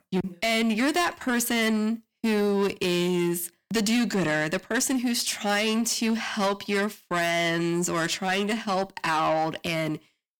you, and you're that person who is the do gooder, the person who's trying to help your friends or trying to help out, and